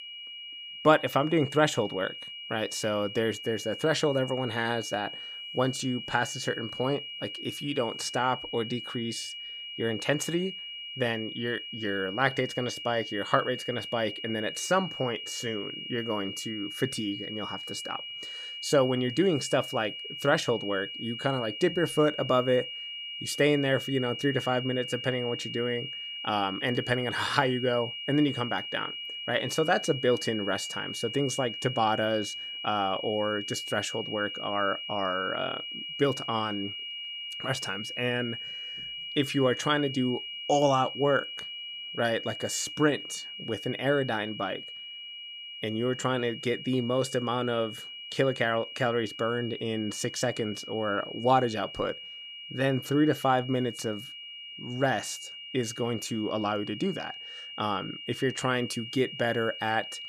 but if I'm doing threshold work, right? So there's there's a threshold everyone has that once you pass a certain point, like if you don't stop or decrease your intensity, then your your lactate's gonna spike, your heart rate's gonna spike, and then at some point soon, you're going to fatigue and you'll have to stop. So when you're doing stuff like threshold work, you kind of like dip your foot above it. You stay in there for you know three to five minutes, depending on what you're doing, um, and depending on how high you go, and then you come back down, right? And so that's a built-in rest time. So things like Tabatas uh, or just threshold work are are uh, built on rest times. And if you are trying to do all-out work, right, like a sprint with an aerodyne bike, and you are trying to get the most amount of kilocalories burned in six seconds or wattage output. Then three to five minutes of rest is going to allow you to do that. Um, if you're trying to get better at